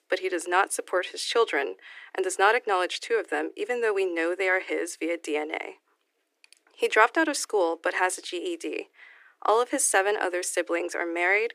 but he does not support his children and does not acknowledge two of them, even though we know they are his via DNA. He dropped out of school but has a GED. All of his seven other siblings are married,